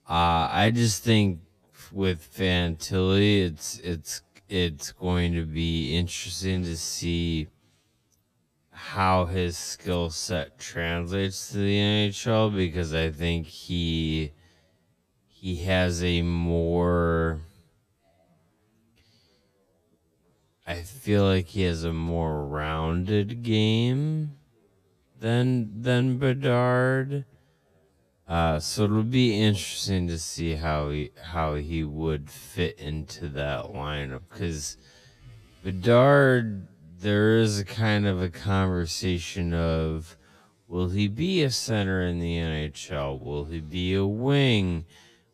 Uh, I just think with Fantilli, it's it's it's going to be interesting to see how his skill set translates to the NHL because I think he he has a more I feel like he has a more rounded game than than Bedard, uh, so it'll be interesting to see how he how he would fit into that lineup. Because Bedard, there is a kind of a conversation of will he be a center in the NHL? Will he be a wing?